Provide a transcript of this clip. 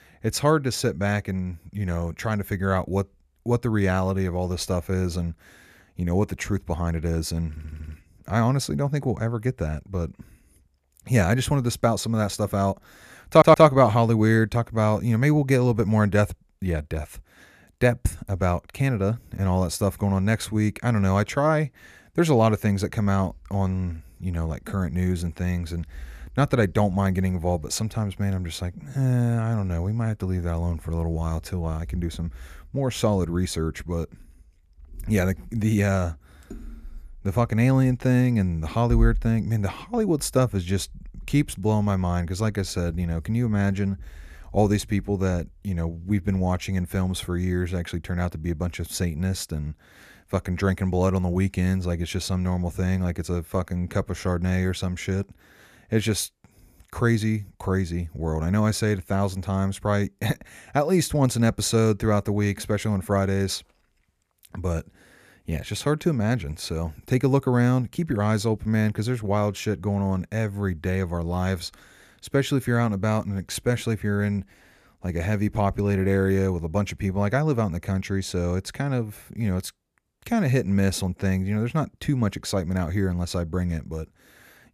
it's hard to sit back and you know trying to figure out what what the reality of all this stuff is and you know what the truth behind it is and I honestly don't think we'll ever get that but yeah, I just wanted to spout some of that stuff out. Talk about Hollywood, talk about, you know, maybe we'll get a little bit more in depth, yeah, depth. Depth about Canada and all that stuff going on next week. I don't know. I try. There's a lot of things that come out on, you know, like current news and things and not that I don't mind getting involved, but sometimes man, I'm just like, eh, I don't know. We might have to leave that alone for a little while till I can do some more solid research, but yeah, the the uh the fucking alien thing and the Hollywood thing. I mean, the Hollywood stuff is just keeps blowing my mind because, like I said, you know, can you imagine all these people that, you know, we've been watching in films for years actually turn out to be a bunch of Satanists and fucking drinking blood on the weekends like it's just some normal thing, like it's a fucking cup of Chardonnay or some shit? It's just crazy, crazy world. I know I say it a thousand times, probably at least once an episode throughout the week, especially on Fridays, but. Yeah, it's just hard to imagine. So take a look around. Keep your eyes open, man, because there's wild shit going on every day of our lives, especially if you're out and about and especially if you're in like a heavy populated area with a bunch of people. Like I live out in the country, so it's kind of, you know, it's kind of hit and miss on things. You know, there's not too much excitement out here unless I bring it, but,